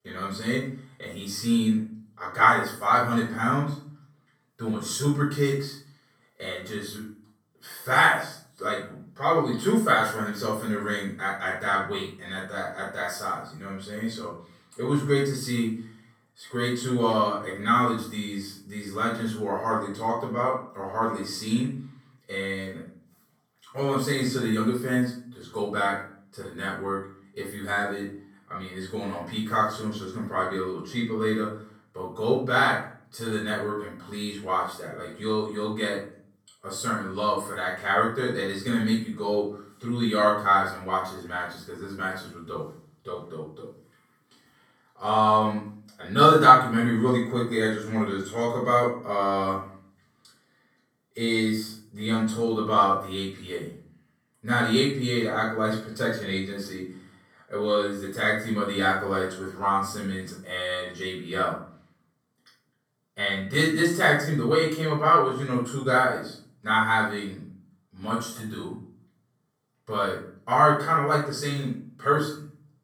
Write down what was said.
You know what I'm saying? And he's seen a guy that's 500 pounds. Doing super kicks and just fast, like probably too fast for himself in the ring at, at that weight and at that at that size. You know what I'm saying? So it was great to see. It's great to uh, acknowledge these, these legends who are hardly talked about or hardly seen. And all I'm saying is to the younger fans, just go back to the network if you have it. I mean, it's going on Peacock soon, so it's going to probably be a little cheaper later. But go back to the network and please watch that. Like you'll you'll get a certain love for that character that is gonna make you go through the archives and watch his matches because his matches were dope. Dope dope dope. Um another documentary really quickly I just wanted to talk about uh is the untold about the APA. Now the APA the Acolytes Protection Agency it was the tag team of the Acolytes with Ron Simmons and JBL and this this tag team, the way it came about was, you know, two guys not having much to do, but are kind of like the same person.